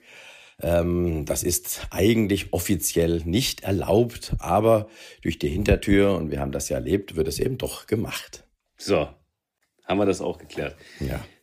das ist eigentlich offiziell nicht erlaubt, aber durch die Hintertür, und wir haben das ja erlebt, wird es eben doch gemacht. So, haben wir das auch geklärt. Ja.